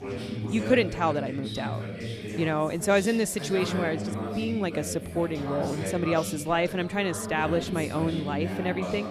you couldn't tell that I moved out, you know? And so I was in this situation where I was just being like a supporting role in somebody else's life. And I'm trying to establish my own life and everything.